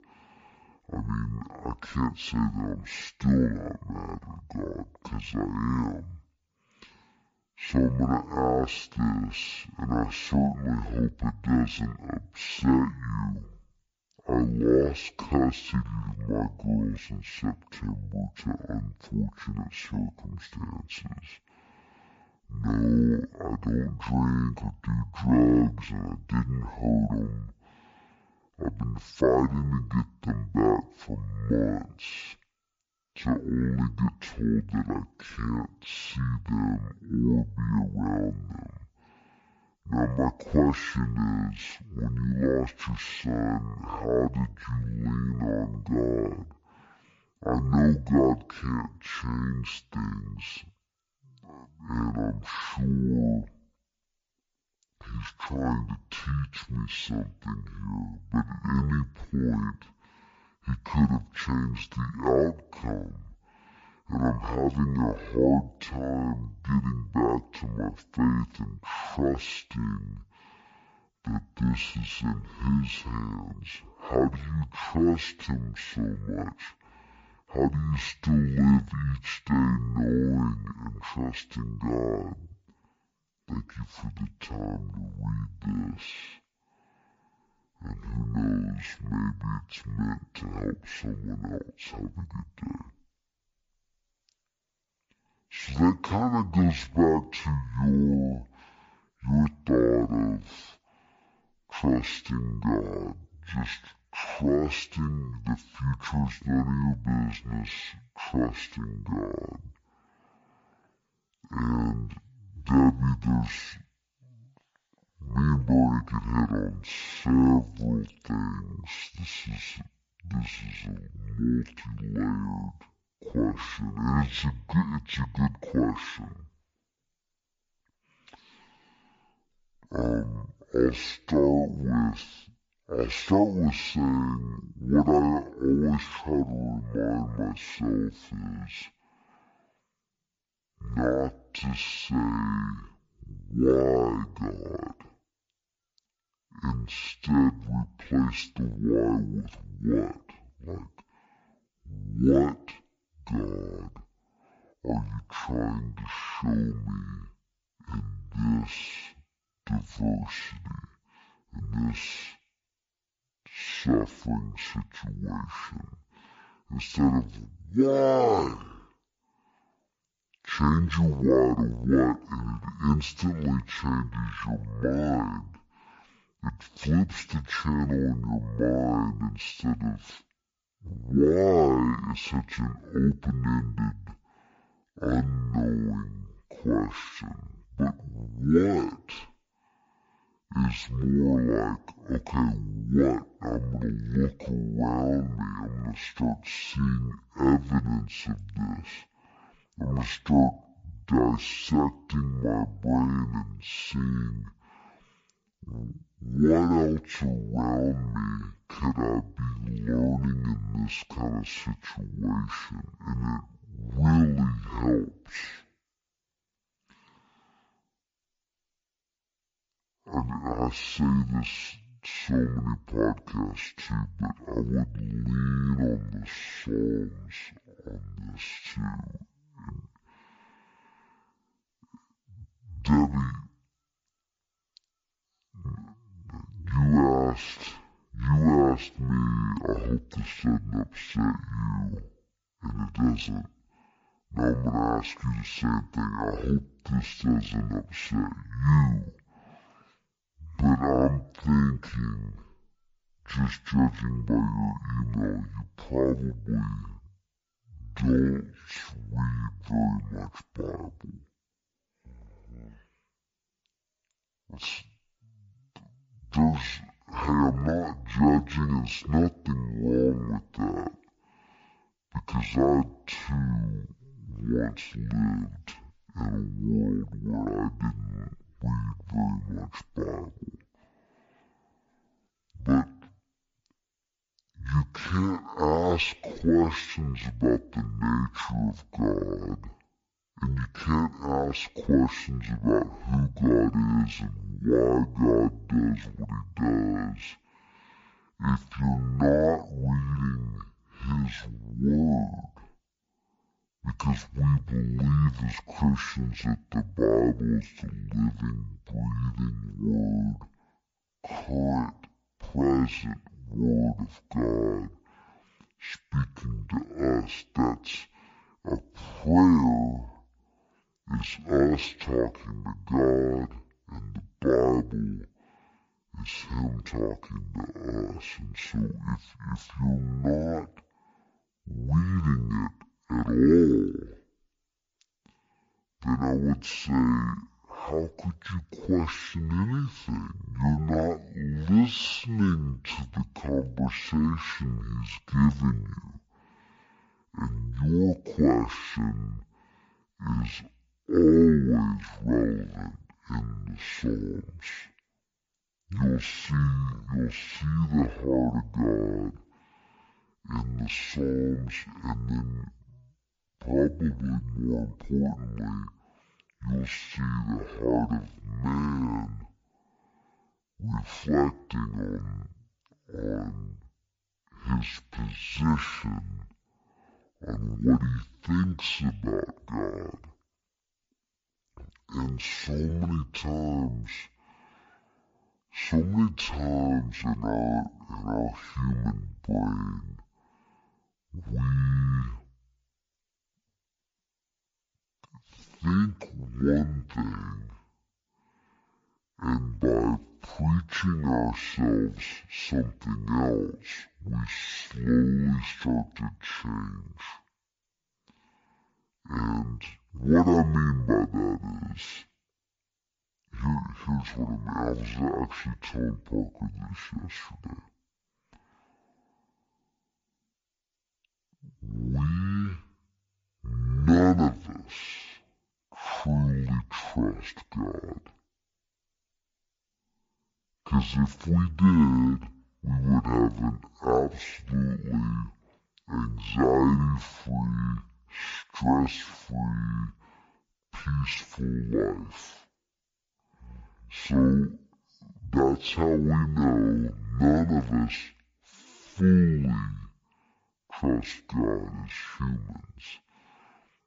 I mean, I can't say that I'm still not mad at God because I am. So I'm going to ask this, and I certainly hope it doesn't upset you. I lost custody to my girls in September to unfortunate circumstances. No, I don't drink or do drugs, and I didn't hurt them. I've been fighting to get them back for months. To only get told that I can't see them or be around them. Now, my question is when you lost your son, how did you lean on God? I know God can't change things, and I'm sure He's trying to teach me something here, but at any point, He could have changed the outcome. And I'm having a hard time getting back to my faith and trusting that this is in His hands. How do you trust Him so much? How do you still live each day knowing and trusting God? Thank you for the time to read this. And who knows? Maybe it's meant to help someone else have a good day. So that kind of goes back to your, your thought of trusting God, just trusting the future is none of your business. Trusting God. And Debbie, there's me and Bernie could hit on several things. This is, this is a multi layered question, and it's a good, it's a good question. Um, I'll start with I'll start with saying what I always try to remind myself is not to say why God. Instead, replace the why with what? Like, what God are you trying to show me in this diversity, in this suffering situation? Instead of why, change your why to what? And it instantly changes your mind. It flips the channel in your mind instead of why is such an open ended, unknowing question. But what is more like, okay, what? I'm going to look around me. I'm going to start seeing evidence of this. I'm going to start dissecting my brain and seeing. What else around me could I be learning in this kind of situation? And it really helps. I and mean, I say this so many podcasts too, but I would lean on the Psalms on this too. And Debbie, you asked, you asked me, I hope this doesn't upset you, and it doesn't. Now I'm gonna ask you the same thing. I hope this doesn't upset you. But I'm thinking, just judging by your email, you probably don't read very much Bible. Mm-hmm. That's, there's, Hey, I'm not judging. It's nothing wrong with that, because I too once lived in a world where I didn't read very much Bible. But you can't ask questions about the nature of God, and you can't ask questions about who God is and why God does what He does, if you're not reading His Word, because we believe as Christians that the Bible is the living, breathing Word, current, present Word of God speaking to us. That's a prayer is us talking to God, and the Bible. Is him talking to us. And so if if you're not reading it at all, then I would say, how could you question anything? You're not listening to the conversation he's given you. And your question is always relevant in the Psalms. You'll see, mm-hmm. you'll see the heart of God in the Psalms. And then probably more importantly, you'll see the heart of man reflecting on, on his position, on what he thinks about God. And so many times. So many times in our in our human brain we think one thing and by preaching ourselves something else, we slowly start to change. And what I mean by that is here, here's what I mean I was actually telling Parker this yesterday. we none of us truly trust God because if we did, we would have an absolutely anxiety-free, stress-free, peaceful life. So that's how we know none of us fully trust God as humans.